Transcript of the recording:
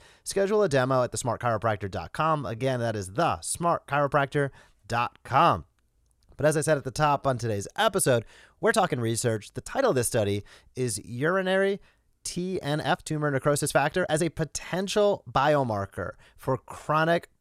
schedule a demo at thesmartchiropractor.com again that is the smartchiropractor.com but as i said at the top on today's episode we're talking research the title of this study is urinary tnf tumor necrosis factor as a potential biomarker for chronic